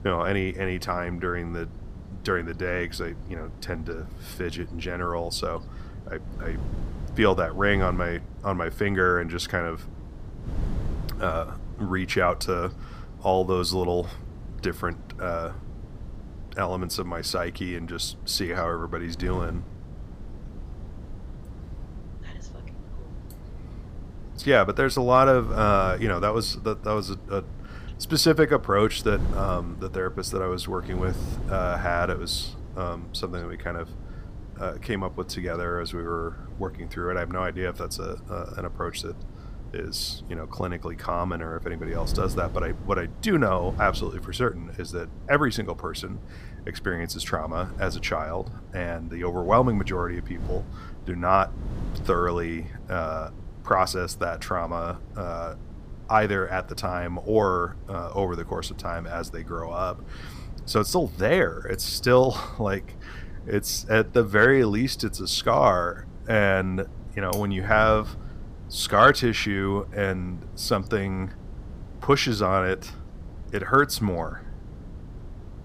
you know any any time during the during the day because i you know tend to fidget in general so i i feel that ring on my on my finger and just kind of uh reach out to all those little different uh elements of my psyche and just see how everybody's doing Yeah, but there's a lot of uh, you know, that was that that was a, a specific approach that um the therapist that I was working with uh, had. It was um something that we kind of uh, came up with together as we were working through it. I have no idea if that's a uh, an approach that is you know clinically common or if anybody else does that. But I what I do know absolutely for certain is that every single person experiences trauma as a child, and the overwhelming majority of people do not thoroughly. uh, process that trauma uh, either at the time or uh, over the course of time as they grow up so it's still there it's still like it's at the very least it's a scar and you know when you have scar tissue and something pushes on it it hurts more